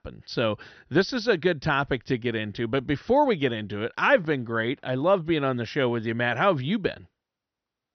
So, this is a good topic to get into. But before we get into it, I've been great. I love being on the show with you, Matt. How have you been?